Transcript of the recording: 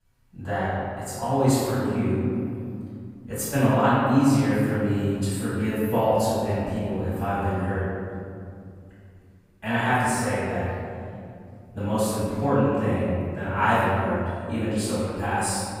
that it's always for you, it's been a lot easier for me to forgive faults within people if I've been hurt. And I have to say that. The most important thing that I've learned, even just over the past